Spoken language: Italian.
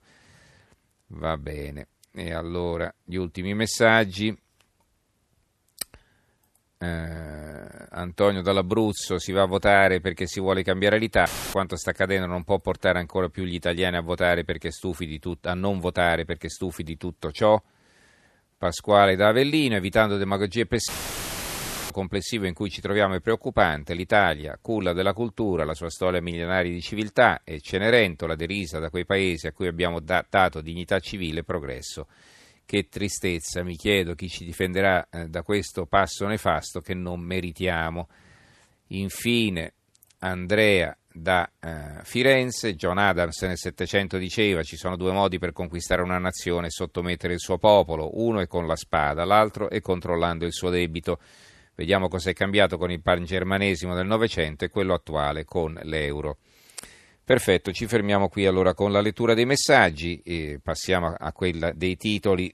Va bene, e allora gli ultimi messaggi. Eh, Antonio Dall'Abruzzo si va a votare perché si vuole cambiare l'Italia. Quanto sta accadendo, non può portare ancora più gli italiani a, votare perché stufi di tut- a non votare perché stufi di tutto ciò. Pasquale da Avellino, evitando demagogia e pessimismo, complessivo in cui ci troviamo è preoccupante. L'Italia, culla della cultura, la sua storia è milionaria di civiltà e Cenerento la derisa da quei paesi a cui abbiamo dato dignità civile e progresso. Che tristezza, mi chiedo chi ci difenderà da questo passo nefasto che non meritiamo. Infine Andrea. Da Firenze, John Adams nel Settecento diceva ci sono due modi per conquistare una nazione e sottomettere il suo popolo. Uno è con la spada, l'altro è controllando il suo debito. Vediamo cosa è cambiato con il pangermanesimo del Novecento e quello attuale con l'euro. Perfetto, ci fermiamo qui allora con la lettura dei messaggi. E passiamo a quella dei titoli.